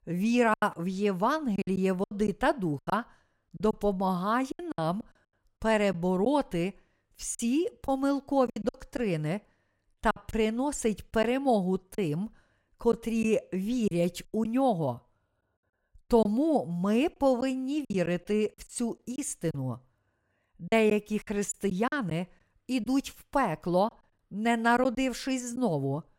Віра в Євангеліє, води та духа допомагає нам перебороти всі помилкові доктрини та приносить перемогу тим, котрі вірять у нього. Тому ми повинні вірити в цю істину. Деякі християни йдуть в пекло, не народившись знову,